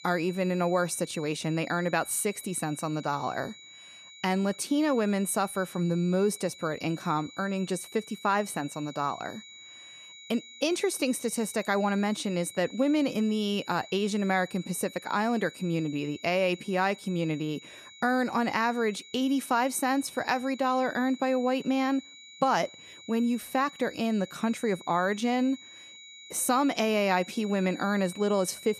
are even in a worse situation, they earn about 60 cents on the dollar. And Latina women suffer from the most disparate income, earning just 55 cents on the dollar. An interesting statistic I want to mention is that women in the uh, Asian American Pacific Islander community, the AAPI community, earn on average 85 cents for every dollar earned by a white man. But when you factor in the country of origin, some AAIP women earn as little as